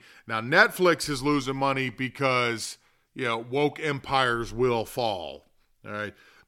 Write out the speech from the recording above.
now. Netflix is losing money because you know woke empires will fall. All right,